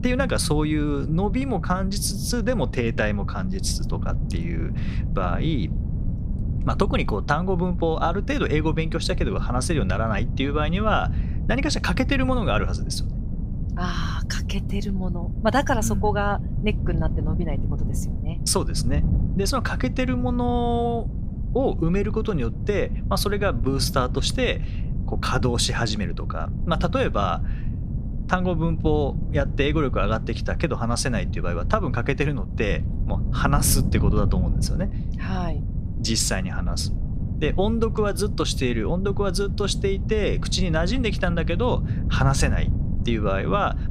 っていうなんかそういう伸びも感じつつでも停滞も感じつつとかっていう場合。まあ、特にこう単語文法ある程度英語を勉強したけど話せるようにならないっていう場合には何かしら欠けてるものがあるはずですよね。ああ欠けてててるもの、まあ、だからそここがネックにななっっ伸びないってことですよね、うん、そうですねでその欠けてるものを埋めることによって、まあ、それがブースターとしてこう稼働し始めるとか、まあ、例えば、うん、単語文法やって英語力上がってきたけど話せないっていう場合は多分欠けてるのってもう話すってことだと思うんですよね。はい実際に話すで音読はずっとしている音読はずっとしていて口に馴染んできたんだけど話せないっていう場合は